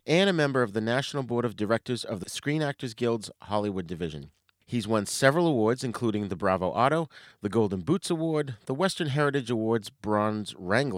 and a member of the National Board of Directors of the Screen Actors Guild's Hollywood division he's won several awards including the bravo auto the golden boots award the western heritage awards bronze